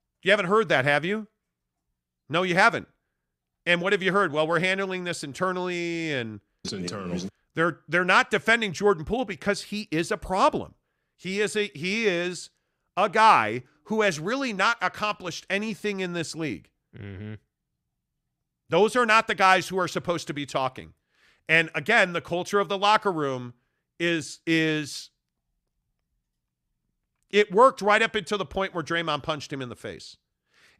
You haven't heard that, have you? No, you haven't. And what have you heard? Well, we're handling this internally and it's internal. They're they're not defending Jordan Poole because he is a problem. He is a he is a guy who has really not accomplished anything in this league. Mm-hmm. Those are not the guys who are supposed to be talking. And again, the culture of the locker room is is it worked right up until the point where Draymond punched him in the face.